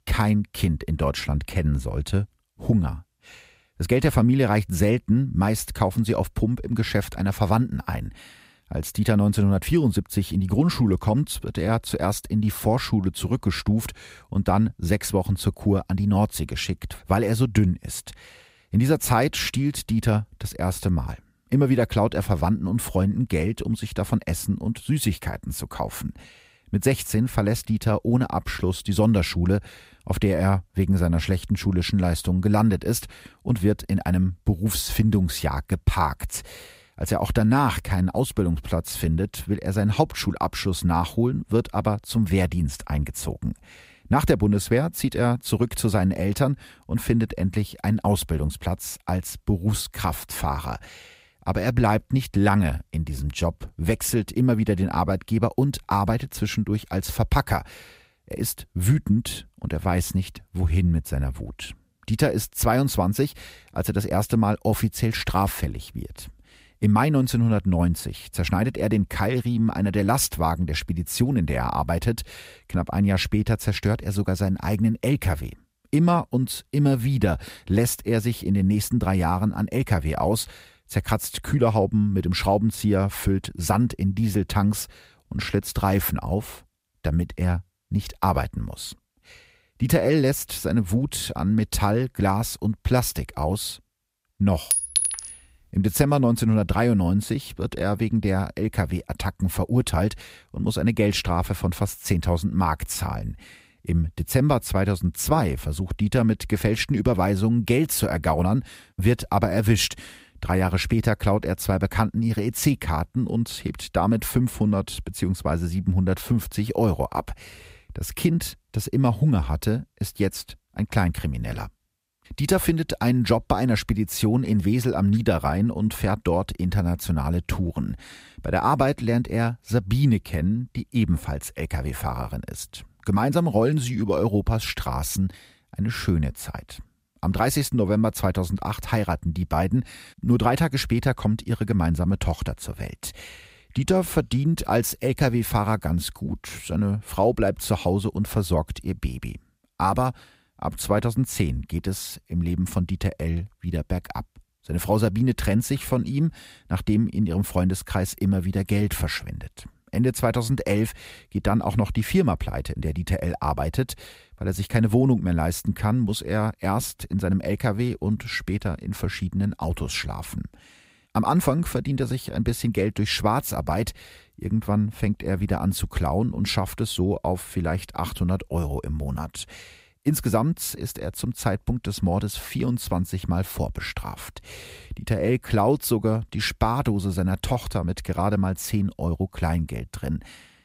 kein Kind in Deutschland kennen sollte: Hunger. Das Geld der Familie reicht selten, meist kaufen sie auf Pump im Geschäft einer Verwandten ein. Als Dieter 1974 in die Grundschule kommt, wird er zuerst in die Vorschule zurückgestuft und dann sechs Wochen zur Kur an die Nordsee geschickt, weil er so dünn ist. In dieser Zeit stiehlt Dieter das erste Mal. Immer wieder klaut er Verwandten und Freunden Geld, um sich davon Essen und Süßigkeiten zu kaufen. Mit 16 verlässt Dieter ohne Abschluss die Sonderschule, auf der er wegen seiner schlechten schulischen Leistungen gelandet ist, und wird in einem Berufsfindungsjahr geparkt. Als er auch danach keinen Ausbildungsplatz findet, will er seinen Hauptschulabschluss nachholen, wird aber zum Wehrdienst eingezogen. Nach der Bundeswehr zieht er zurück zu seinen Eltern und findet endlich einen Ausbildungsplatz als Berufskraftfahrer. Aber er bleibt nicht lange in diesem Job, wechselt immer wieder den Arbeitgeber und arbeitet zwischendurch als Verpacker. Er ist wütend und er weiß nicht, wohin mit seiner Wut. Dieter ist 22, als er das erste Mal offiziell straffällig wird. Im Mai 1990 zerschneidet er den Keilriemen einer der Lastwagen der Spedition, in der er arbeitet. Knapp ein Jahr später zerstört er sogar seinen eigenen LKW. Immer und immer wieder lässt er sich in den nächsten drei Jahren an LKW aus, zerkratzt Kühlerhauben mit dem Schraubenzieher, füllt Sand in Dieseltanks und schlitzt Reifen auf, damit er nicht arbeiten muss. Dieter L lässt seine Wut an Metall, Glas und Plastik aus. Noch. Im Dezember 1993 wird er wegen der LKW-Attacken verurteilt und muss eine Geldstrafe von fast 10.000 Mark zahlen. Im Dezember 2002 versucht Dieter mit gefälschten Überweisungen Geld zu ergaunern, wird aber erwischt. Drei Jahre später klaut er zwei Bekannten ihre EC-Karten und hebt damit 500 bzw. 750 Euro ab. Das Kind, das immer Hunger hatte, ist jetzt ein Kleinkrimineller. Dieter findet einen Job bei einer Spedition in Wesel am Niederrhein und fährt dort internationale Touren. Bei der Arbeit lernt er Sabine kennen, die ebenfalls Lkw-Fahrerin ist. Gemeinsam rollen sie über Europas Straßen eine schöne Zeit. Am 30. November 2008 heiraten die beiden, nur drei Tage später kommt ihre gemeinsame Tochter zur Welt. Dieter verdient als Lkw-Fahrer ganz gut. Seine Frau bleibt zu Hause und versorgt ihr Baby. Aber Ab 2010 geht es im Leben von Dieter L. wieder bergab. Seine Frau Sabine trennt sich von ihm, nachdem in ihrem Freundeskreis immer wieder Geld verschwindet. Ende 2011 geht dann auch noch die Firma Pleite, in der Dieter L. arbeitet. Weil er sich keine Wohnung mehr leisten kann, muss er erst in seinem LKW und später in verschiedenen Autos schlafen. Am Anfang verdient er sich ein bisschen Geld durch Schwarzarbeit. Irgendwann fängt er wieder an zu klauen und schafft es so auf vielleicht 800 Euro im Monat. Insgesamt ist er zum Zeitpunkt des Mordes 24 Mal vorbestraft. Dieter L. klaut sogar die Spardose seiner Tochter mit gerade mal 10 Euro Kleingeld drin.